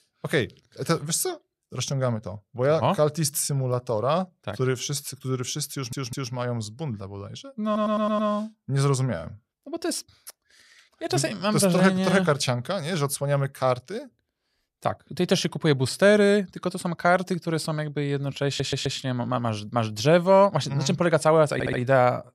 Okej, okay. wiesz co? Rozciągamy to. Bo ja. No? Cultist Simulatora, tak. który, wszyscy, który wszyscy już mają z Bundla bodajże. No, nie zrozumiałem. No bo to jest. Ja czasem, mam to jest wrażenie... trochę, trochę karcianka, nie? Że odsłaniamy karty. Tak. Tutaj też się kupuje boostery, tylko to są karty, które są jakby jednocześnie, ma, ma, masz, masz drzewo, na mm. czym polega cała ta idea